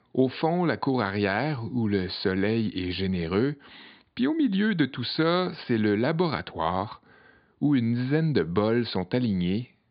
au fond, la cour arrière où le soleil est généreux, puis au milieu de tout ça, c'est le laboratoire où une dizaine de bols sont alignés